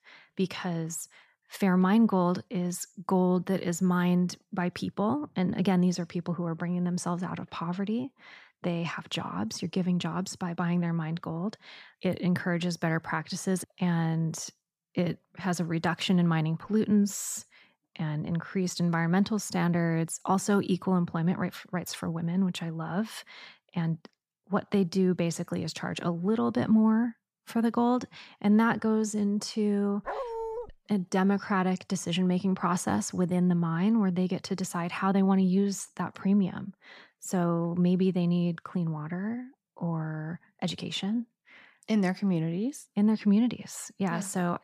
Because fair mind gold is gold that is mined by people, and again, these are people who are bringing themselves out of poverty. They have jobs. You're giving jobs by buying their mind gold. It encourages better practices and. It has a reduction in mining pollutants and increased environmental standards, also equal employment rights for women, which I love. And what they do basically is charge a little bit more for the gold. And that goes into a democratic decision making process within the mine where they get to decide how they want to use that premium. So maybe they need clean water or education. In their communities. In their communities. Yeah. yeah. So